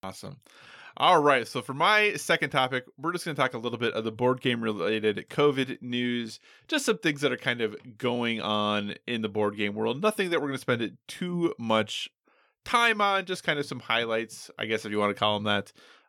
Awesome. All right, so for my second topic, we're just going to talk a little bit of the board game related COVID news, just some things that are kind of going on in the board game world. Nothing that we're going to spend too much time on, just kind of some highlights, I guess if you want to call them that